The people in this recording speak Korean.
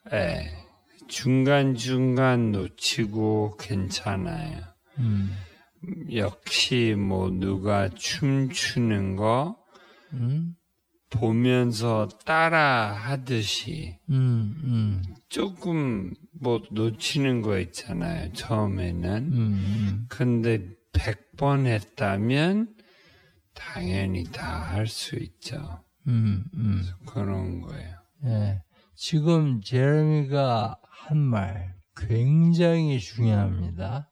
중간중간 놓치고 괜찮아요. 음. 역시 뭐 누가 춤추는 거. 음? 보면서 따라 하듯이, 음, 음. 조금 뭐 놓치는 거 있잖아요, 처음에는. 음, 음. 근데 100번 했다면 당연히 다할수 있죠. 음, 음. 그래서 그런 거예요. 네. 지금 제러미가 한말 굉장히 중요합니다.